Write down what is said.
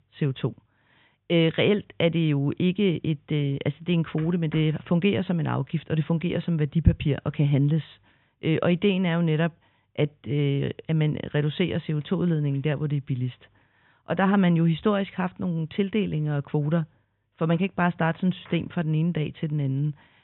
CO2. Øh, reelt er det jo ikke et, øh, altså det er en kvote, men det fungerer som en afgift, og det fungerer som værdipapir og kan handles. Øh, og ideen er jo netop, at, øh, at man reducerer CO2-udledningen der, hvor det er billigst. Og der har man jo historisk haft nogle tildelinger og kvoter, for man kan ikke bare starte sådan et system fra den ene dag til den anden.